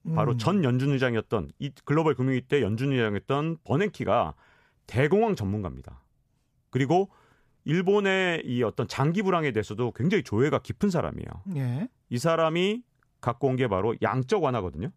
바로 전 연준 의장이었던 글로벌 금융위 때 연준 의장이었던 번냉키가 대공황 전문가입니다. 그리고 일본의 이 어떤 장기 불황에 대해서도 굉장히 조회가 깊은 사람이에요. 네. 예. 이 사람이 갖고 온게 바로 양적 완화거든요.